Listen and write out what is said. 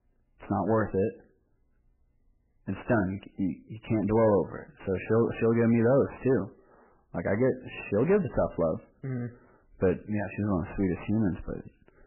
It's not worth it. It's done. You, you, you can't dwell over it. So she'll she'll give me those too, like I get. She'll give the tough love, mm-hmm. but yeah, she's one of the sweetest humans. But